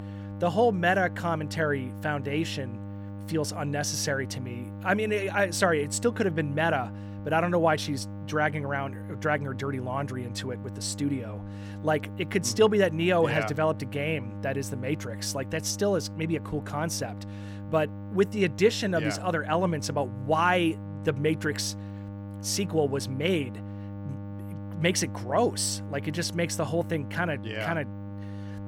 The whole meta commentary foundation feels unnecessary to me. I mean, it, I, sorry, it still could have been meta, but I don't know why she's dragging around or dragging her dirty laundry into it with the studio. Like it could mm-hmm. still be that Neo yeah. has developed a game that is the Matrix. Like that still is maybe a cool concept, but with the addition of yeah. these other elements about why the Matrix sequel was made makes it gross. Like it just makes the whole thing kind of, yeah. kind of,